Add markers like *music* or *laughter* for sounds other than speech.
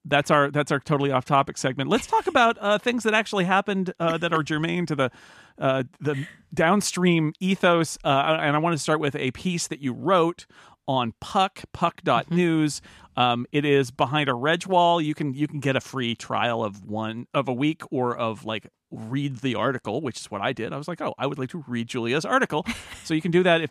that's our that's our totally off-topic segment. Let's talk about uh, things that actually happened uh, that are germane to the uh, the downstream ethos. Uh, and I want to start with a piece that you wrote on puck puck news mm-hmm. um, it is behind a reg wall you can you can get a free trial of one of a week or of like read the article which is what i did i was like oh i would like to read julia's article *laughs* so you can do that